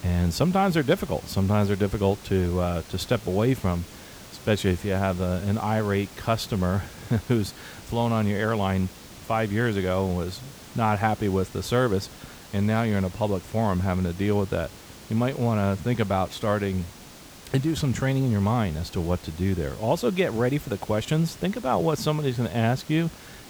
And sometimes they're difficult. Sometimes they're difficult to uh, to step away from, especially if you have a, an irate customer who's flown on your airline five years ago and was not happy with the service. And now you're in a public forum having to deal with that. You might want to think about starting. And do some training in your mind as to what to do there. Also, get ready for the questions. Think about what somebody's going to ask you,